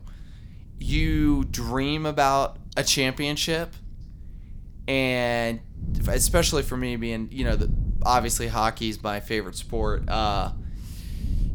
you dream about a championship and especially for me being you know the, obviously hockey is my favorite sport uh